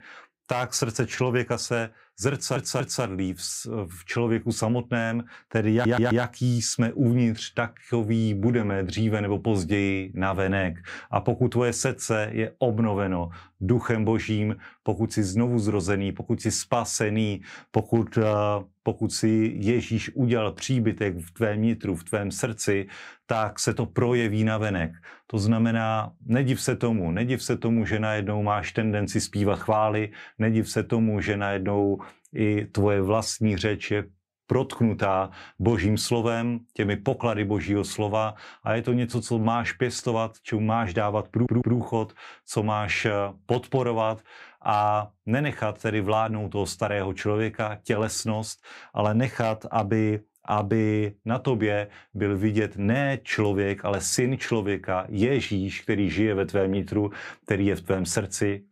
tak srdce člověka se zrcadlí v člověku samotném, tedy jaký jsme uvnitř, takový budeme dříve nebo později na venek. A pokud tvoje srdce je obnoveno duchem božím, pokud jsi znovu zrozený, pokud jsi spasený, pokud pokud si Ježíš udělal příbytek v tvém nitru, v tvém srdci, tak se to projeví na venek. To znamená, nediv se tomu, nediv se tomu, že najednou máš tendenci zpívat chvály, nediv se tomu, že najednou i tvoje vlastní řeč je Protknutá Božím slovem, těmi poklady Božího slova, a je to něco, co máš pěstovat, čemu máš dávat průchod, co máš podporovat a nenechat tedy vládnout toho starého člověka, tělesnost, ale nechat, aby aby na tobě byl vidět ne člověk, ale syn člověka Ježíš, který žije ve tvém nitru, který je v tvém srdci,